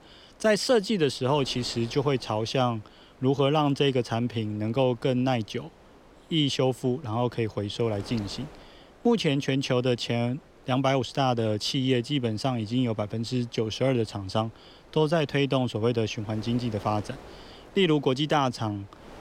在设计的时候，其实就会朝向如何让这个产品能够更耐久、易修复，然后可以回收来进行。目前全球的前两百五十大的企业，基本上已经有百分之九十二的厂商都在推动所谓的循环经济的发展。例如国际大厂。